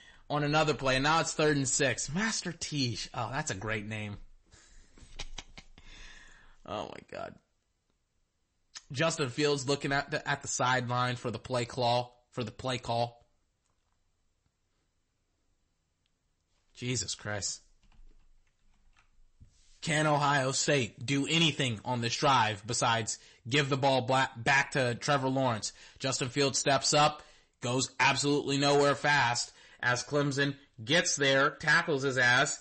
on another play, and now it's third and six. Master Teesh. Oh, that's a great name. Oh my god. Justin Fields looking at the, at the sideline for the play call, for the play call. Jesus Christ. Can Ohio State do anything on this drive besides give the ball back to Trevor Lawrence? Justin Fields steps up, goes absolutely nowhere fast as Clemson gets there, tackles his ass,